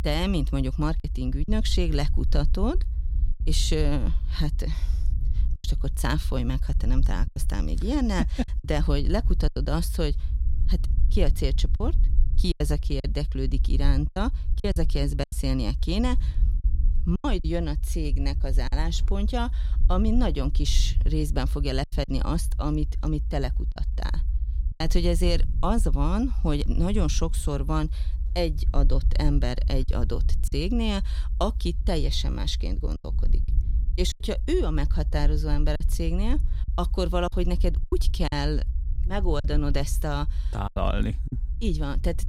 te, mint mondjuk marketing ügynökség, lekutatod, és hát most akkor cáfolj meg, ha te nem találkoztál még ilyennel, de hogy lekutatod azt, hogy hát ki a célcsoport, ki az, aki érdeklődik iránta, ki az, aki beszélnie kéne, majd jön a cégnek az álláspontja, ami nagyon kis részben fogja lefedni azt, amit, amit telekutattál. Tehát, hogy ezért az van, hogy nagyon sokszor van egy adott ember egy adott cégnél, aki teljesen másként gondolkodik. És hogyha ő a meghatározó ember a cégnél, akkor valahogy neked úgy kell megoldanod ezt a... Tálalni. Így van, tehát